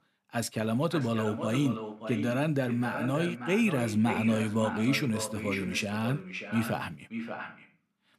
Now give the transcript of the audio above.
از کلمات بالا و پایین که دارن در معنای غیر از معنای واقعیشون استفاده میشن میفهمیم